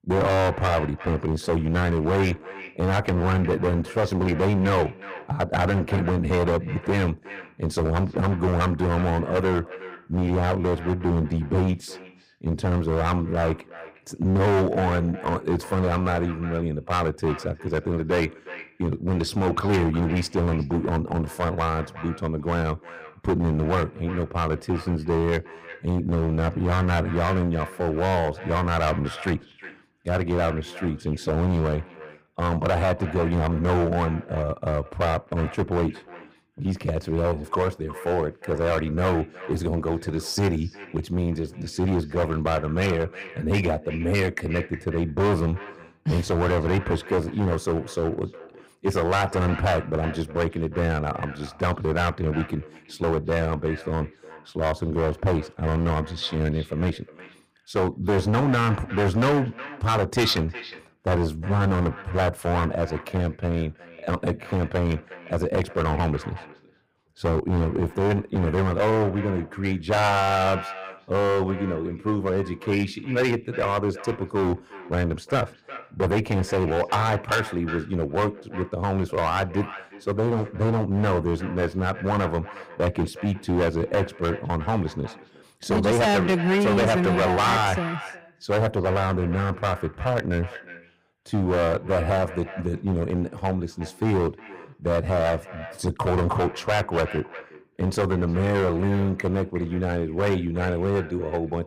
They're all poverty pimping and so United Way, and I can run that. that and trust believe, they know I I didn't went and head up with them. And so I'm, I'm going. I'm doing. I'm on other media outlets. We're doing debates in terms of I'm like no on. on it's funny. I'm not even really into politics because at the end of the day, you know, when the smoke clear, you know, we still on the boot on, on the front lines, boots on the ground. Putting in the work. Ain't no politicians there. Ain't no not y'all not y'all in y'all four walls. Y'all not out in the streets. Gotta get out in the streets. And so anyway, um, but I had to go, you know, I'm no on uh uh prop on Triple H. These cats are, oh, of course they're for it, because they already know it's gonna go to the city, which means it's the city is governed by the mayor, and they got the mayor connected to their bosom. And so whatever they push, cause, you know, so so it's a lot to unpack, but I'm just breaking it down. I'm just dumping it out there. We can slow it down based on Sloss and Girls' pace. I don't know. I'm just sharing the information. So there's no non there's no politician that is run on a platform as a campaign a campaign as an expert on homelessness. So you know if they're you know they're run like, oh we're gonna create jobs oh we you know improve our education you know they all this typical random stuff but they can't say well i personally was you know worked with the homeless or i did so they don't they don't know there's there's not one of them that can speak to as an expert on homelessness so they, they have, have to so they have to they rely have so they have to rely on their nonprofit partners to uh that have the the, you know in the homelessness field that have the quote unquote track record and so then the Lean connect with the united way united way do a whole